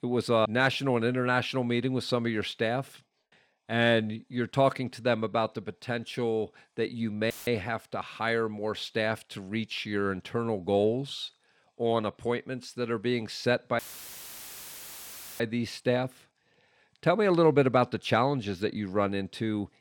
it was a national and international meeting with some of your staff, and you're talking to them about the potential that you may have to hire more staff to reach your internal goals on appointments that are being set by these staff. Tell me a little bit about the challenges that you run into